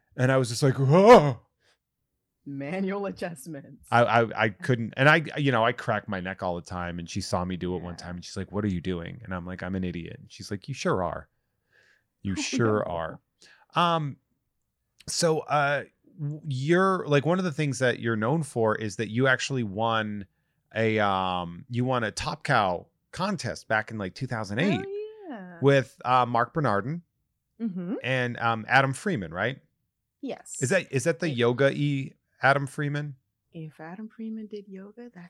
and I was just like, oh manual adjustments I, I I couldn't and I you know I crack my neck all the time and she saw me do it yeah. one time and she's like what are you doing and I'm like I'm an idiot and she's like you sure are you sure are um so uh you're like one of the things that you're known for is that you actually won a um you won a top cow contest back in like 2008 yeah. with uh Mark Bernardin mm-hmm. and um Adam Freeman right yes is that is that the yoga e adam freeman if adam freeman did yoga